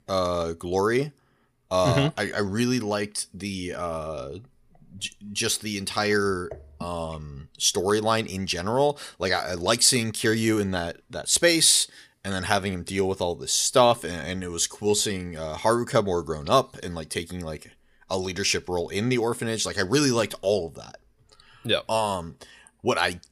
uh, glory. Uh, mm-hmm. I, I really liked the uh, j- just the entire um storyline in general. Like, I, I like seeing Kiryu in that that space, and then having him deal with all this stuff. And, and it was cool seeing uh, Haruka more grown up and like taking like a leadership role in the orphanage like i really liked all of that yeah um what i